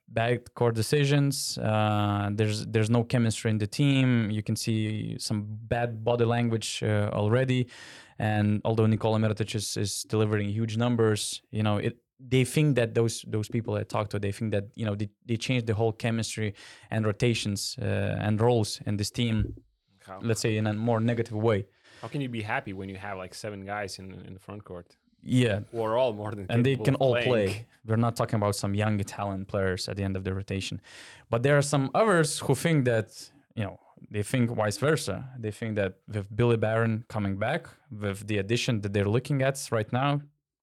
bad core decisions uh, there's there's no chemistry in the team you can see some bad body language uh, already and although Nikola Mertic is, is delivering huge numbers you know it they think that those those people I talked to they think that you know they, they changed the whole chemistry and rotations uh, and roles in this team okay. let's say in a more negative way how can you be happy when you have like seven guys in, in the front court? Yeah, we're all more than and capable they can of all playing. play. We're not talking about some young Italian players at the end of the rotation, but there are some others who think that you know they think vice versa. They think that with Billy Barron coming back, with the addition that they're looking at right now,